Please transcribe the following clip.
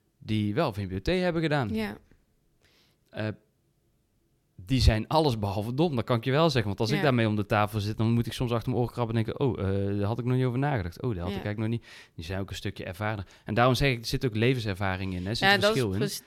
die wel VWT hebben gedaan. Ja. Yeah. Uh, die zijn alles behalve dom, dat kan ik je wel zeggen. Want als ja. ik daarmee om de tafel zit, dan moet ik soms achter mijn oor krabben en denken: Oh, uh, daar had ik nog niet over nagedacht. Oh, daar had ja. ik eigenlijk nog niet. Die zijn ook een stukje ervaren. En daarom zeg ik: Er zit ook levenservaring in. Hè? Zit ja, dat is, in. Dus,